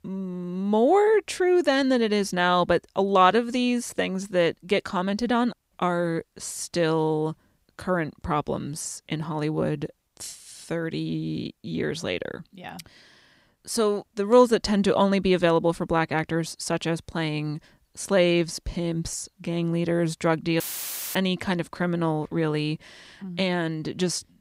more true then than it is now, but a lot of these things that get commented on are still current problems in Hollywood 30 years later. Yeah. So, the roles that tend to only be available for black actors, such as playing slaves, pimps, gang leaders, drug dealers, any kind of criminal really. Mm-hmm. And just